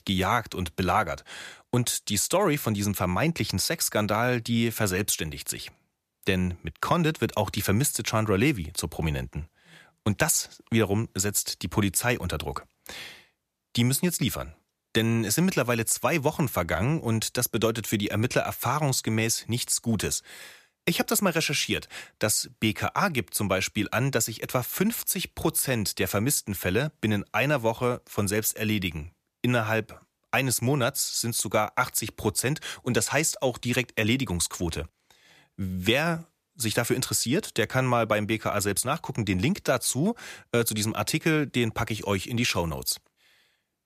gejagt und belagert. Und die Story von diesem vermeintlichen Sexskandal, die verselbstständigt sich. Denn mit Condit wird auch die vermisste Chandra Levy zur Prominenten. Und das wiederum setzt die Polizei unter Druck. Die müssen jetzt liefern. Denn es sind mittlerweile zwei Wochen vergangen und das bedeutet für die Ermittler erfahrungsgemäß nichts Gutes. Ich habe das mal recherchiert. Das BKA gibt zum Beispiel an, dass sich etwa 50% der vermissten Fälle binnen einer Woche von selbst erledigen. Innerhalb eines Monats sind es sogar 80%. Und das heißt auch direkt Erledigungsquote. Wer sich dafür interessiert, der kann mal beim BKA selbst nachgucken, den Link dazu, äh, zu diesem Artikel, den packe ich euch in die Shownotes.